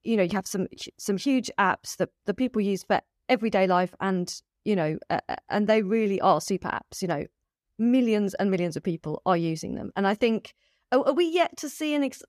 you know you have some some huge apps that the people use for everyday life and. You know, uh, and they really are super apps. You know, millions and millions of people are using them, and I think are, are we yet to see an ex-